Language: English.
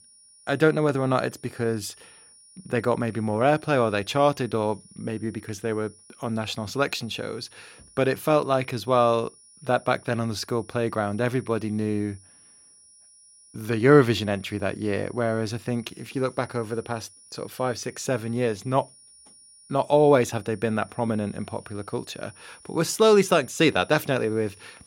I don't know whether or not it's because they got maybe more airplay or they charted or maybe because they were on national selection shows but it felt like as well that back then on the school playground everybody knew the eurovision entry that year whereas I think if you look back over the past sort of five six seven years not not always have they been that prominent in popular culture but we're slowly starting to see that definitely with